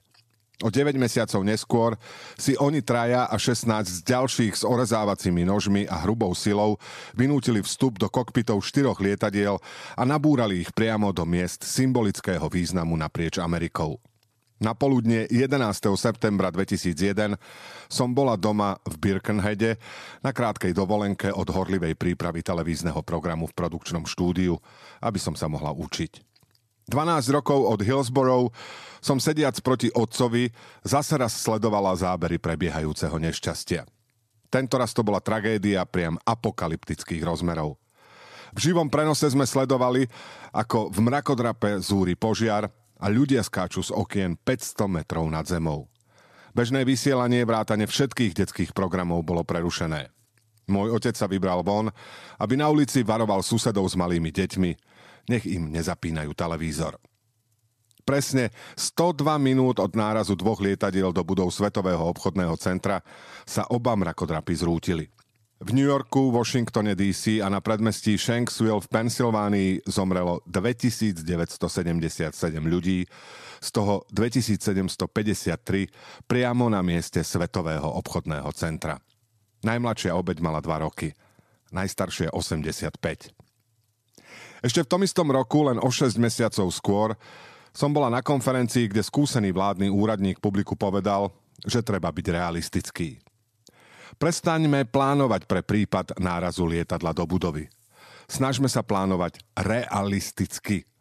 O 9 mesiacov neskôr si oni traja a 16 z ďalších s orezávacími nožmi a hrubou silou vynútili vstup do kokpitov štyroch lietadiel a nabúrali ich priamo do miest symbolického významu naprieč Amerikou. Na poludne 11. septembra 2001 som bola doma v Birkenhede na krátkej dovolenke od horlivej prípravy televízneho programu v produkčnom štúdiu, aby som sa mohla učiť. 12 rokov od Hillsborough som sediac proti otcovi zase raz sledovala zábery prebiehajúceho nešťastia. Tentoraz to bola tragédia priam apokalyptických rozmerov. V živom prenose sme sledovali, ako v mrakodrape zúri požiar a ľudia skáču z okien 500 metrov nad zemou. Bežné vysielanie vrátane všetkých detských programov bolo prerušené. Môj otec sa vybral von, aby na ulici varoval susedov s malými deťmi, nech im nezapínajú televízor. Presne 102 minút od nárazu dvoch lietadiel do budov Svetového obchodného centra sa oba mrakodrapy zrútili. V New Yorku, Washingtone DC a na predmestí Shanksville v Pensylvánii zomrelo 2977 ľudí, z toho 2753 priamo na mieste Svetového obchodného centra. Najmladšia obeď mala 2 roky, najstaršie 85. Ešte v tom istom roku, len o 6 mesiacov skôr, som bola na konferencii, kde skúsený vládny úradník publiku povedal, že treba byť realistický. Prestaňme plánovať pre prípad nárazu lietadla do budovy. Snažme sa plánovať realisticky,